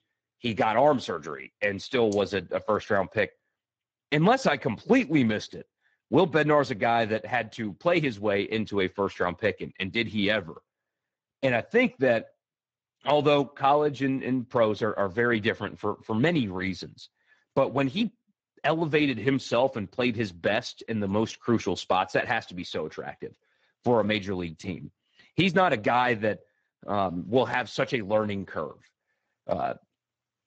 He got arm surgery and still was a, a first-round pick. Unless I completely missed it, Will Bednar's a guy that had to play his way into a first-round pick, and, and did he ever. And I think that although college and, and pros are, are very different for, for many reasons, but when he elevated himself and played his best in the most crucial spots that has to be so attractive for a major league team he's not a guy that um, will have such a learning curve